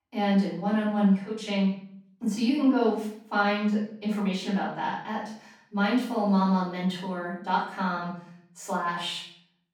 and in one-on-one coaching and so you can go find information about that at mindfulmamamentor.com slash